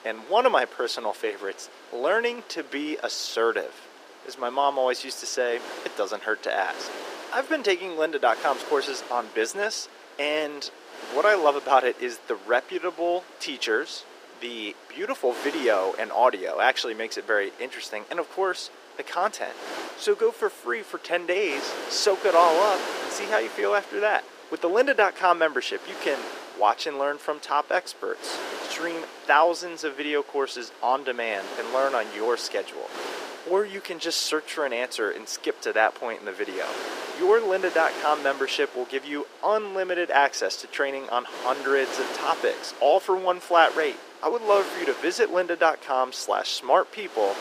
and one of my personal favorites, learning to be assertive. As my mom always used to say, it doesn't hurt to ask. I've been taking lynda.com's courses on business, and what I love about it is the reputable teachers, the beautiful video and audio actually makes it very interesting, and of course, the content. So go for free for 10 days, soak it all up, and see how you feel after that. With the Lynda.com membership, you can watch and learn from top experts, stream thousands of video courses on demand, and learn on your schedule. Or you can just search for an answer and skip to that point in the video. Your lynda.com membership will give you unlimited access to training on hundreds of topics, all for one flat rate. I would love for you to visit lynda.com slash smartpeople,